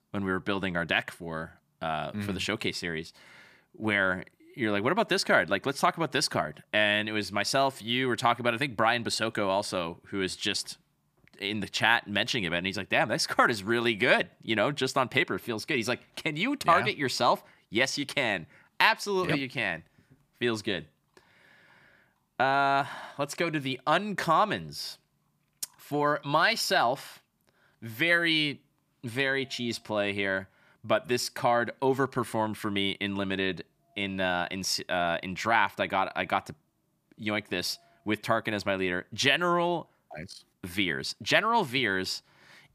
when we were building our deck for uh, mm-hmm. for the showcase series where you're like, what about this card? Like, let's talk about this card. And it was myself. You were talking about. I think Brian Basoko also, who is just in the chat mentioning it. And he's like, damn, this card is really good. You know, just on paper, feels good. He's like, can you target yeah. yourself? Yes, you can. Absolutely, yep. you can. Feels good. Uh, let's go to the uncommons. For myself, very, very cheese play here. But this card overperformed for me in limited. In uh, in uh, in draft, I got I got to yoink this with Tarkin as my leader. General nice. Veers. General Veers